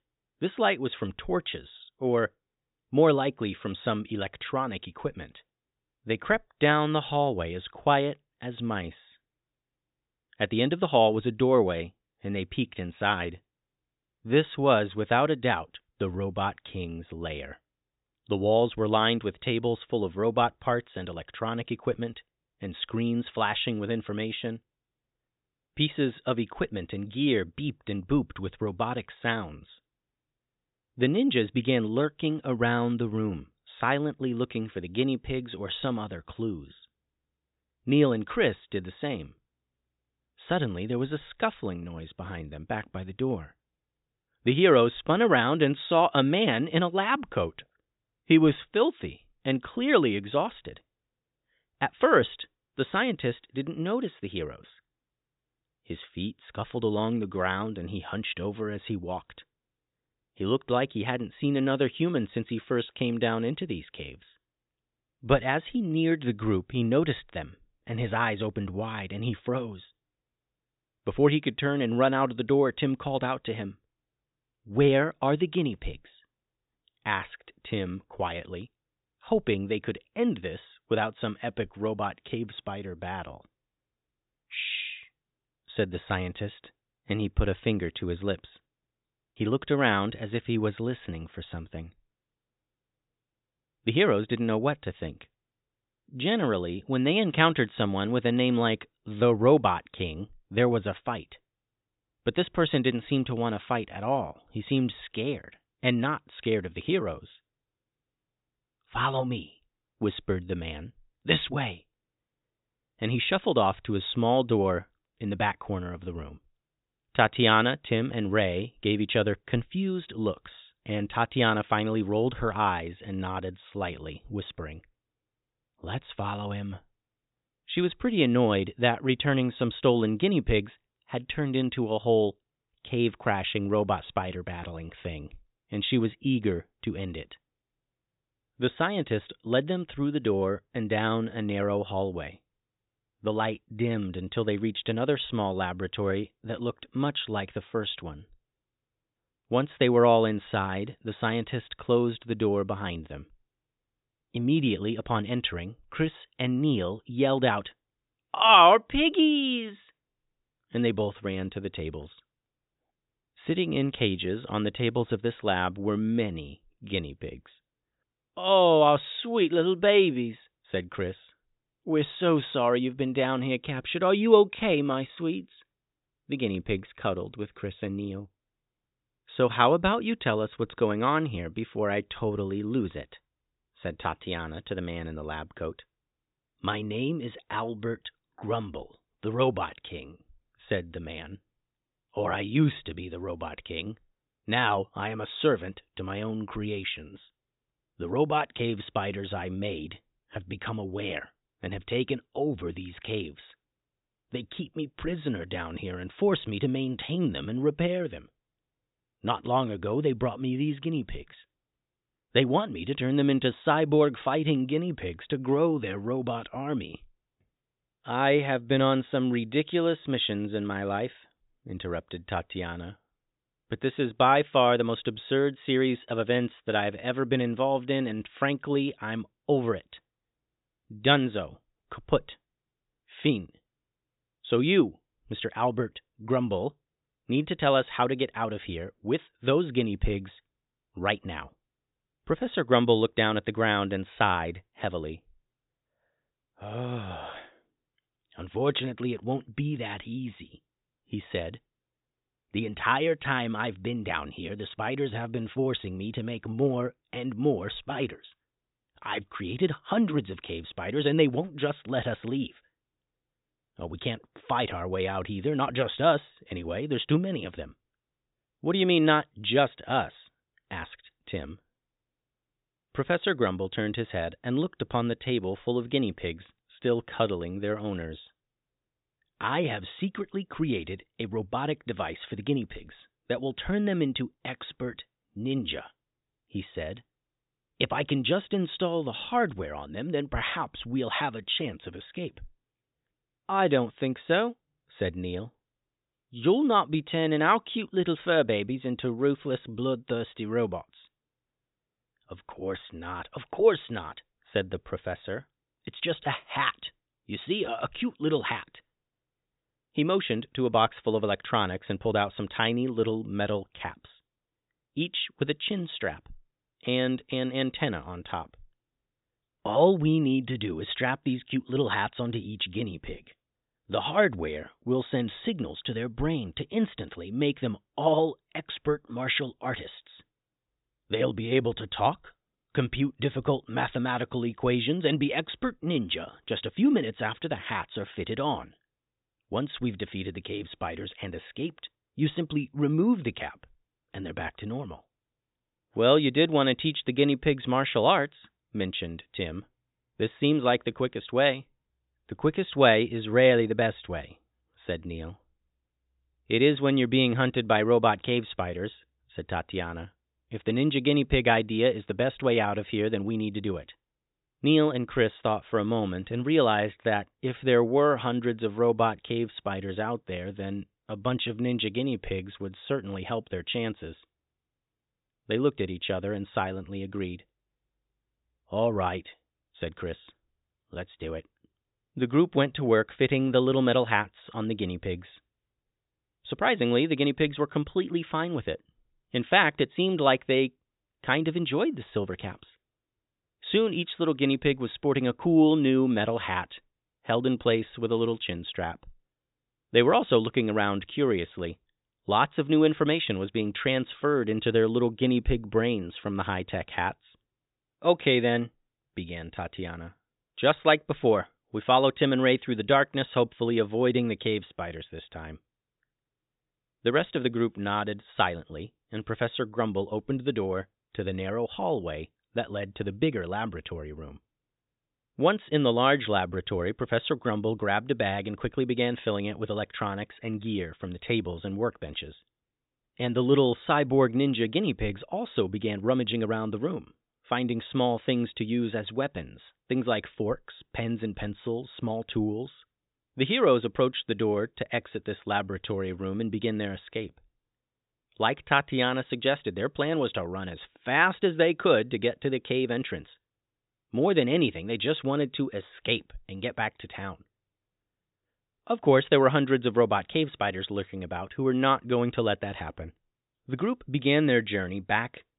This light was from torches, or more likely from some electronic equipment. They crept down the hallway as quiet as mice. At the end of the hall was a doorway, and they peeked inside. This was, without a doubt, the Robot King's lair. The walls were lined with tables full of robot parts and electronic equipment, and screens flashing with information. Pieces of equipment and gear beeped and booped with robotic sounds. The ninjas began lurking around the room, silently looking for the guinea pigs or some other clues. Neil and Chris did the same. Suddenly, there was a scuffling noise behind them, back by the door. The heroes spun around and saw a man in a lab coat. He was filthy and clearly exhausted. At first, the scientist didn't notice the heroes. His feet scuffled along the ground and he hunched over as he walked. He looked like he hadn't seen another human since he first came down into these caves. But as he neared the group, he noticed them and his eyes opened wide and he froze. Before he could turn and run out of the door, Tim called out to him, Where are the guinea pigs? Asked Tim quietly, hoping they could end this without some epic robot cave spider battle. Shh, said the scientist, and he put a finger to his lips. He looked around as if he was listening for something. The heroes didn't know what to think. Generally, when they encountered someone with a name like the Robot King, there was a fight. But this person didn't seem to want a fight at all, he seemed scared. And not scared of the heroes. Follow me, whispered the man. This way. And he shuffled off to a small door in the back corner of the room. Tatiana, Tim, and Ray gave each other confused looks, and Tatiana finally rolled her eyes and nodded slightly, whispering, Let's follow him. She was pretty annoyed that returning some stolen guinea pigs had turned into a whole cave crashing robot spider battling thing. And she was eager to end it. The scientist led them through the door and down a narrow hallway. The light dimmed until they reached another small laboratory that looked much like the first one. Once they were all inside, the scientist closed the door behind them. Immediately upon entering, Chris and Neil yelled out, Our piggies! And they both ran to the tables. Sitting in cages on the tables of this lab were many guinea pigs. Oh, our sweet little babies, said Chris. We're so sorry you've been down here captured. Are you okay, my sweets? The guinea pigs cuddled with Chris and Neil. So, how about you tell us what's going on here before I totally lose it? said Tatiana to the man in the lab coat. My name is Albert Grumble, the Robot King, said the man. Or, I used to be the robot king. Now I am a servant to my own creations. The robot cave spiders I made have become aware and have taken over these caves. They keep me prisoner down here and force me to maintain them and repair them. Not long ago, they brought me these guinea pigs. They want me to turn them into cyborg fighting guinea pigs to grow their robot army. I have been on some ridiculous missions in my life interrupted Tatiana. But this is by far the most absurd series of events that I have ever been involved in, and frankly, I'm over it. Dunzo. Kaput. fin. So you, Mr. Albert Grumble, need to tell us how to get out of here with those guinea pigs right now. Professor Grumble looked down at the ground and sighed heavily. Ugh. Oh, unfortunately, it won't be that easy. He said. The entire time I've been down here, the spiders have been forcing me to make more and more spiders. I've created hundreds of cave spiders, and they won't just let us leave. Oh, we can't fight our way out either, not just us, anyway. There's too many of them. What do you mean, not just us? asked Tim. Professor Grumble turned his head and looked upon the table full of guinea pigs, still cuddling their owners. I have secretly created a robotic device for the guinea pigs that will turn them into expert ninja, he said. If I can just install the hardware on them, then perhaps we'll have a chance of escape. I don't think so, said Neil. You'll not be turning our cute little fur babies into ruthless, bloodthirsty robots. Of course not, of course not, said the professor. It's just a hat. You see, a cute little hat. He motioned to a box full of electronics and pulled out some tiny little metal caps, each with a chin strap and an antenna on top. All we need to do is strap these cute little hats onto each guinea pig. The hardware will send signals to their brain to instantly make them all expert martial artists. They'll be able to talk, compute difficult mathematical equations, and be expert ninja just a few minutes after the hats are fitted on. Once we've defeated the cave spiders and escaped, you simply remove the cap, and they're back to normal. Well, you did want to teach the guinea pigs martial arts, mentioned Tim. This seems like the quickest way. The quickest way is rarely the best way, said Neil. It is when you're being hunted by robot cave spiders, said Tatiana. If the ninja guinea pig idea is the best way out of here, then we need to do it. Neil and Chris thought for a moment and realized that if there were hundreds of robot cave spiders out there, then a bunch of ninja guinea pigs would certainly help their chances. They looked at each other and silently agreed. All right, said Chris. Let's do it. The group went to work fitting the little metal hats on the guinea pigs. Surprisingly, the guinea pigs were completely fine with it. In fact, it seemed like they kind of enjoyed the silver caps. Soon, each little guinea pig was sporting a cool new metal hat, held in place with a little chin strap. They were also looking around curiously. Lots of new information was being transferred into their little guinea pig brains from the high tech hats. Okay, then, began Tatiana. Just like before, we follow Tim and Ray through the darkness, hopefully avoiding the cave spiders this time. The rest of the group nodded silently, and Professor Grumble opened the door to the narrow hallway. That led to the bigger laboratory room. Once in the large laboratory, Professor Grumble grabbed a bag and quickly began filling it with electronics and gear from the tables and workbenches. And the little cyborg ninja guinea pigs also began rummaging around the room, finding small things to use as weapons things like forks, pens and pencils, small tools. The heroes approached the door to exit this laboratory room and begin their escape. Like Tatiana suggested, their plan was to run as fast as they could to get to the cave entrance. More than anything, they just wanted to escape and get back to town. Of course, there were hundreds of robot cave spiders lurking about who were not going to let that happen. The group began their journey back